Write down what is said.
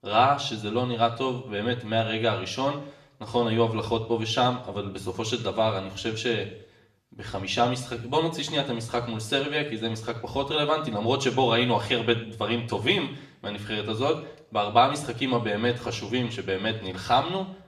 ראה שזה לא נראה טוב באמת מהרגע הראשון. נכון, היו הבלחות פה ושם, אבל בסופו של דבר אני חושב ש... בחמישה משחקים... בוא נוציא שנייה את המשחק מול סרביה, כי זה משחק פחות רלוונטי, למרות שבו ראינו הכי הרבה דברים טובים מהנבחרת הזאת, בארבעה המשחקים הבאמת חשובים שבאמת נלחמנו,